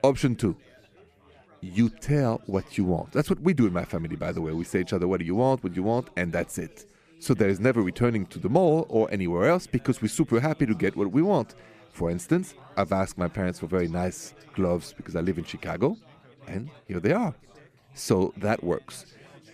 Option two. You tell what you want. That's what we do in my family, by the way. We say to each other, "What do you want? What do you want?" and that's it. So there is never returning to the mall or anywhere else because we're super happy to get what we want. For instance, I've asked my parents for very nice gloves because I live in Chicago, and here they are. So that works.